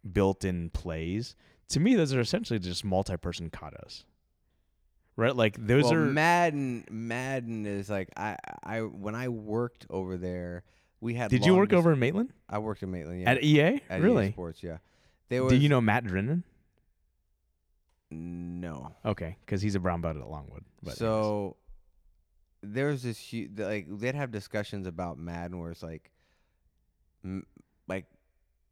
built-in plays to me those are essentially just multi-person katas right like those well, are madden madden is like i i when i worked over there we had did longest, you work over in maitland i worked in maitland yeah. at ea at Really? EA sports yeah they were do you know matt drennan no okay because he's a brown butt at longwood but so yes. there's this like they'd have discussions about madden where it's like like